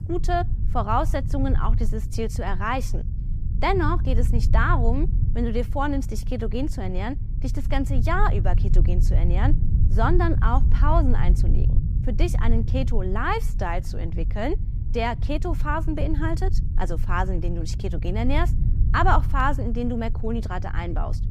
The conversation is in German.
gute Voraussetzungen, auch dieses Ziel zu erreichen. Dennoch geht es nicht darum, wenn du dir vornimmst, dich ketogen zu ernähren, dich das ganze Jahr über ketogen zu ernähren, sondern auch Pausen einzulegen. Für dich einen Keto-Lifestyle zu entwickeln, der Keto-Phasen beinhaltet, also Phasen, in denen du dich ketogen ernährst, aber auch Phasen, in denen du mehr Kohlenhydrate einbaust,